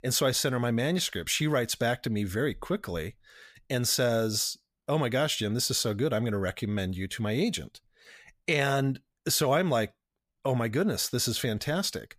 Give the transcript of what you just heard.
And so I sent her my manuscript. She writes back to me very quickly and says, oh my gosh, Jim, this is so good. I'm going to recommend you to my agent. And so I'm like, oh my goodness, this is fantastic.